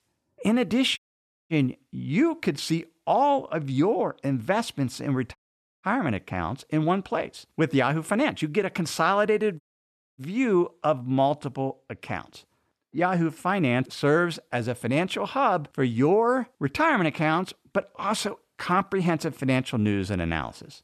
In addition, you could see all of your investments in retirement accounts in one place. With Yahoo Finance, you get a consolidated view of multiple accounts. Yahoo Finance serves as a financial hub for your retirement accounts, but also comprehensive financial news and analysis.